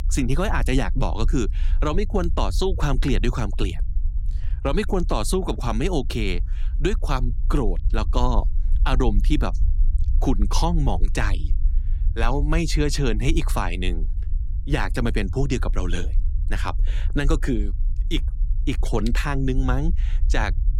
สิ่งที่เขาอาจจะอยากบอกก็คือเราไม่ควรต่อสู้ความเกลียดด้วยความเกลียดเราไม่ควรต่อสู้กับความไม่โอเคด้วยความโกรธแล้วก็อารมณ์ที่แบบขุนข้องหมองใจแล้วไม่เชื้อเชิญให้อีกฝ่ายหนึ่งอยากจะมาเป็นพวกเดียวกับเราเลยนะครับนั่นก็คืออีกอีกขนทางหนึ่งมั้งจาก